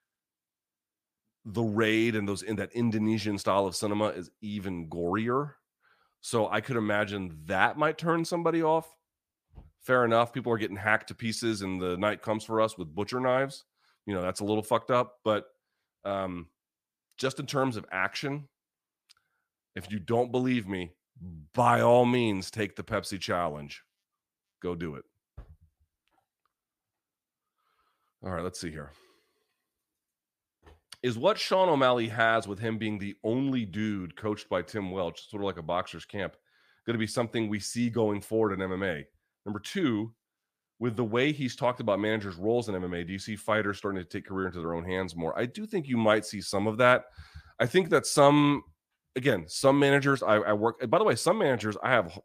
the raid and those in that Indonesian style of cinema is even gorier. So I could imagine that might turn somebody off. Fair enough. People are getting hacked to pieces, and the night comes for us with butcher knives. You know, that's a little fucked up. But um just in terms of action, if you don't believe me by all means take the Pepsi challenge. Go do it. All right, let's see here. Is what Sean O'Malley has with him being the only dude coached by Tim Welch, sort of like a boxer's camp, going to be something we see going forward in MMA? Number 2, with the way he's talked about managers' roles in MMA, do you see fighters starting to take career into their own hands more? I do think you might see some of that. I think that some again some managers I, I work by the way some managers i have